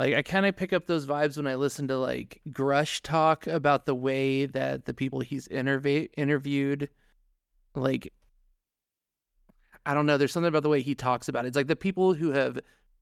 I kind of pick up those vibes when I listen to like Grush talk about the way that the people he's intervi- interviewed, like, I don't know, there's something about the way he talks about it. It's like the people who have